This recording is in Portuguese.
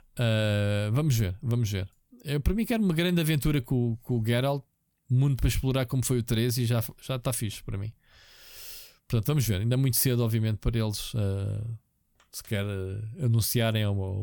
vamos ver, vamos ver. é Para mim, que era uma grande aventura com, com o Geralt. Muito para explorar, como foi o 13, e já, já está fixe para mim. Portanto, vamos ver. Ainda muito cedo, obviamente, para eles uh, sequer uh, anunciarem ou, ou,